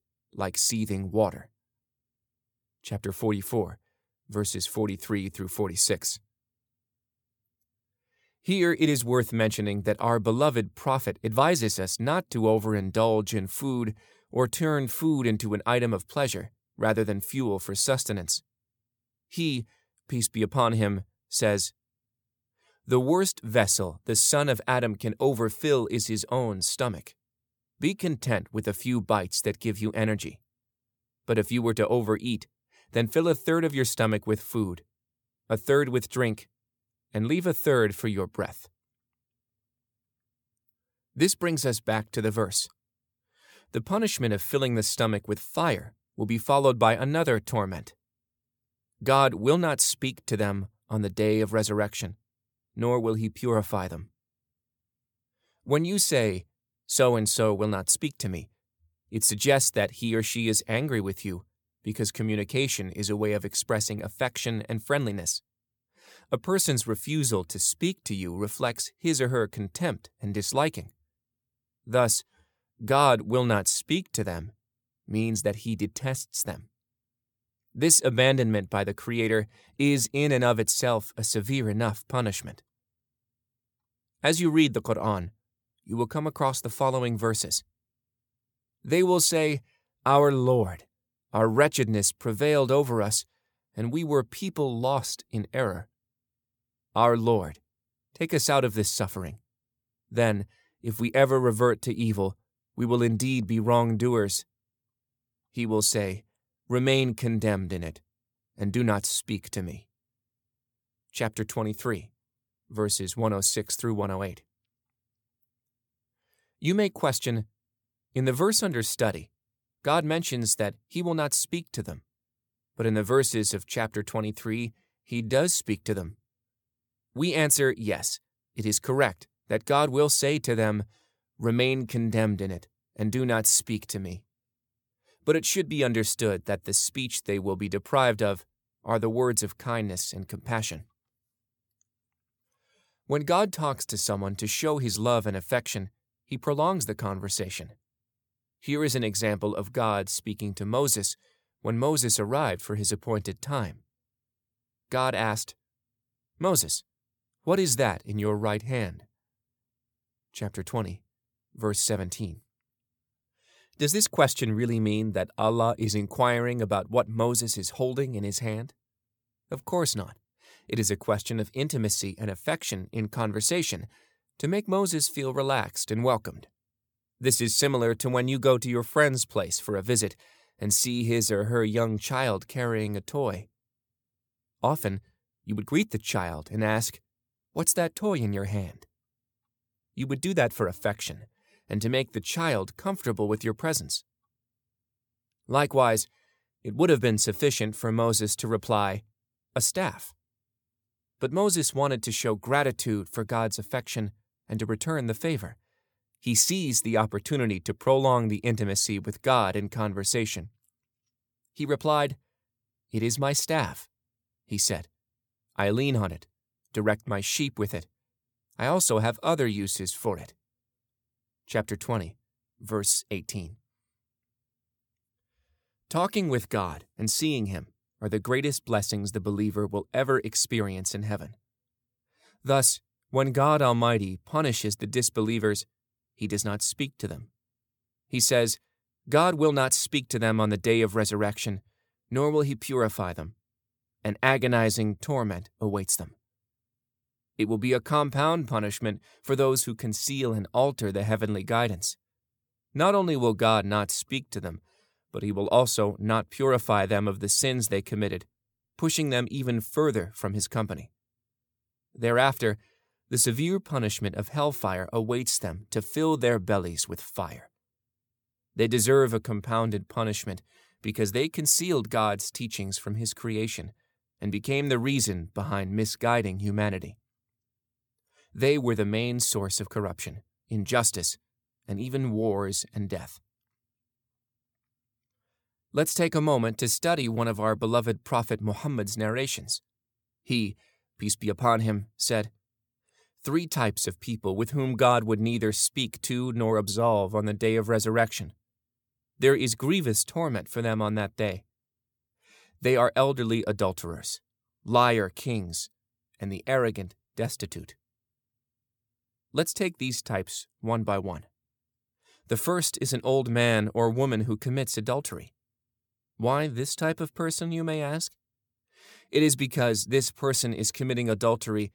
like seething water. Chapter 44, verses 43 through 46. Here it is worth mentioning that our beloved prophet advises us not to overindulge in food or turn food into an item of pleasure rather than fuel for sustenance. He, peace be upon him, says The worst vessel the Son of Adam can overfill is his own stomach. Be content with a few bites that give you energy. But if you were to overeat, then fill a third of your stomach with food, a third with drink. And leave a third for your breath. This brings us back to the verse. The punishment of filling the stomach with fire will be followed by another torment. God will not speak to them on the day of resurrection, nor will He purify them. When you say, So and so will not speak to me, it suggests that he or she is angry with you because communication is a way of expressing affection and friendliness. A person's refusal to speak to you reflects his or her contempt and disliking. Thus, God will not speak to them means that he detests them. This abandonment by the Creator is in and of itself a severe enough punishment. As you read the Quran, you will come across the following verses They will say, Our Lord, our wretchedness prevailed over us, and we were people lost in error. Our Lord, take us out of this suffering. Then, if we ever revert to evil, we will indeed be wrongdoers. He will say, Remain condemned in it, and do not speak to me. Chapter 23, verses 106 through 108. You may question, in the verse under study, God mentions that He will not speak to them, but in the verses of Chapter 23, He does speak to them. We answer yes, it is correct that God will say to them, Remain condemned in it, and do not speak to me. But it should be understood that the speech they will be deprived of are the words of kindness and compassion. When God talks to someone to show his love and affection, he prolongs the conversation. Here is an example of God speaking to Moses when Moses arrived for his appointed time. God asked, Moses, what is that in your right hand? Chapter 20, verse 17. Does this question really mean that Allah is inquiring about what Moses is holding in his hand? Of course not. It is a question of intimacy and affection in conversation to make Moses feel relaxed and welcomed. This is similar to when you go to your friend's place for a visit and see his or her young child carrying a toy. Often, you would greet the child and ask, What's that toy in your hand? You would do that for affection and to make the child comfortable with your presence. Likewise, it would have been sufficient for Moses to reply, A staff. But Moses wanted to show gratitude for God's affection and to return the favor. He seized the opportunity to prolong the intimacy with God in conversation. He replied, It is my staff, he said. I lean on it. Direct my sheep with it. I also have other uses for it. Chapter 20, verse 18. Talking with God and seeing Him are the greatest blessings the believer will ever experience in heaven. Thus, when God Almighty punishes the disbelievers, He does not speak to them. He says, God will not speak to them on the day of resurrection, nor will He purify them. An agonizing torment awaits them. It will be a compound punishment for those who conceal and alter the heavenly guidance. Not only will God not speak to them, but He will also not purify them of the sins they committed, pushing them even further from His company. Thereafter, the severe punishment of hellfire awaits them to fill their bellies with fire. They deserve a compounded punishment because they concealed God's teachings from His creation and became the reason behind misguiding humanity. They were the main source of corruption, injustice, and even wars and death. Let's take a moment to study one of our beloved Prophet Muhammad's narrations. He, peace be upon him, said, Three types of people with whom God would neither speak to nor absolve on the day of resurrection. There is grievous torment for them on that day. They are elderly adulterers, liar kings, and the arrogant destitute let's take these types one by one the first is an old man or woman who commits adultery why this type of person you may ask it is because this person is committing adultery